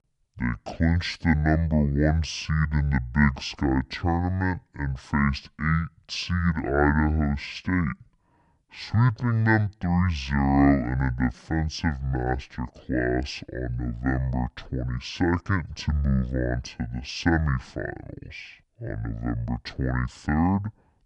they clinched the number one seed in the big sky tournament and faced 8 seed idaho state sweeping them 3-0 in a defensive masterclass on november 22nd to move on to the semifinals on november 23rd